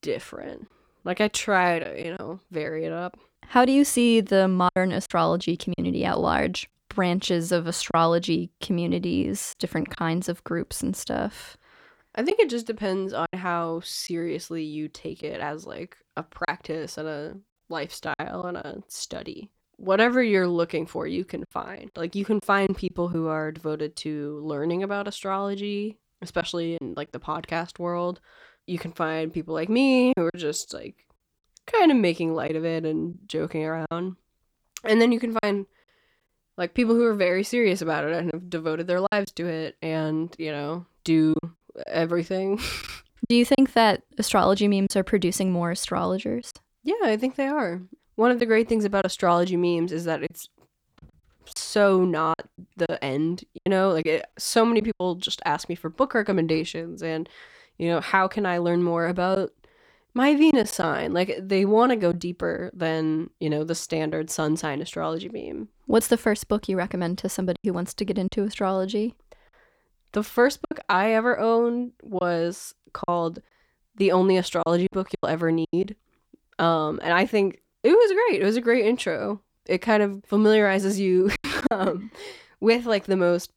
different. Like I try to, you know, vary it up. How do you see the modern astrology community at large, branches of astrology communities, different kinds of groups and stuff? I think it just depends on how seriously you take it as like a practice and a lifestyle and a study whatever you're looking for you can find. Like you can find people who are devoted to learning about astrology, especially in like the podcast world. You can find people like me who are just like kind of making light of it and joking around. And then you can find like people who are very serious about it and have devoted their lives to it and, you know, do everything. do you think that astrology memes are producing more astrologers? Yeah, I think they are. One of the great things about astrology memes is that it's so not the end, you know. Like, it, so many people just ask me for book recommendations, and you know, how can I learn more about my Venus sign? Like, they want to go deeper than you know the standard Sun sign astrology meme. What's the first book you recommend to somebody who wants to get into astrology? The first book I ever owned was called "The Only Astrology Book You'll Ever Need," um, and I think. It was great. It was a great intro. It kind of familiarizes you um, with, like, the most